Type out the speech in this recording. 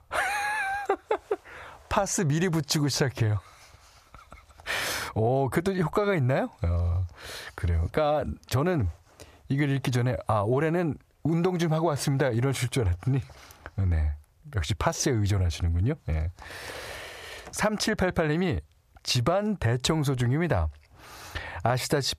파스 미리 붙이고 시작해요. 오, 그래도 효과가 있나요? 어, 그래요. 그러니까 저는 이걸 읽기 전에, 아, 올해는 운동 좀 하고 왔습니다. 이러실 줄 알았더니, 네. 역시 파스에 의존하시는군요. 네. 3788님이 집안 대청소 중입니다.